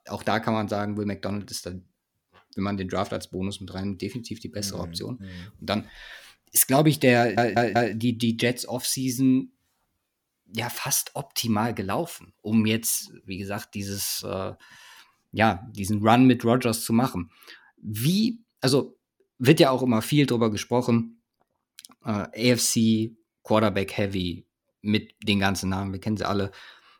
auch da kann man sagen, will McDonald ist dann, wenn man den Draft als Bonus mit rein nimmt, definitiv die bessere Option. Mm-hmm. Und dann ist, glaube ich, der die, die Jets Offseason ja fast optimal gelaufen, um jetzt, wie gesagt, dieses äh, ja diesen Run mit Rogers zu machen. Wie also wird ja auch immer viel drüber gesprochen, äh, AFC Quarterback Heavy mit den ganzen Namen, wir kennen sie alle.